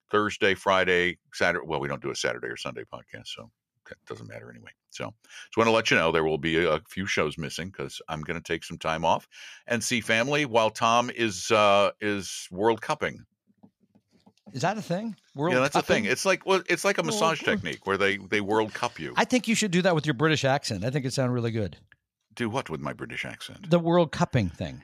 Thursday, Friday, Saturday. Well, we don't do a Saturday or Sunday podcast, so it doesn't matter anyway. So, just want to let you know there will be a, a few shows missing because I'm going to take some time off and see family while Tom is uh, is world cupping. Is that a thing? World yeah, that's cupping. a thing. It's like well, it's like a world massage technique where they, they world cup you. I think you should do that with your British accent. I think it sound really good. Do what with my British accent? The world cupping thing.